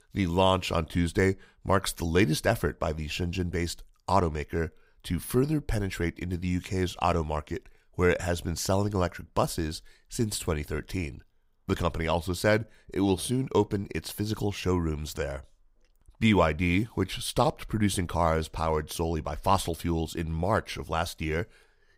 the launch on tuesday marks the latest effort by the shenzhen-based automaker to further penetrate into the UK's auto market, where it has been selling electric buses since 2013. The company also said it will soon open its physical showrooms there. BYD, which stopped producing cars powered solely by fossil fuels in March of last year,